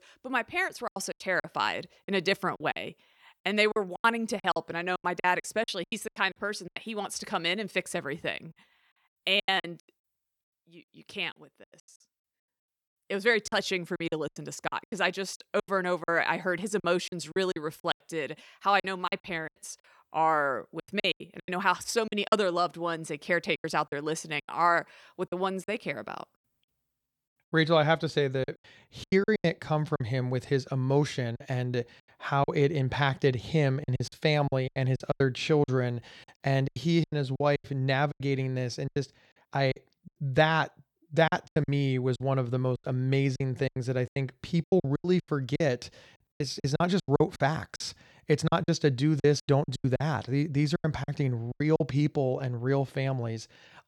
But my parents were also terrified in a different way. And they were wanting to help. And I know my dad, especially, he's the kind of person that he wants to come in and fix everything. And you you can't with this. It was very touching for me to listen to Scott because I just over and over I heard his emotions really reflected how I know my parents are with me and I know how so many other loved ones and caretakers out there listening are with the ones they care about. Rachel, I have to say that hearing it come from him with his emotion and how it impacted him and his family and his other children and he and his wife navigating this and just I that that to me was one of the most amazing things that I think people really forget. This is not just rote facts, it's not just a do this, don't do that. These are impacting real people and real families.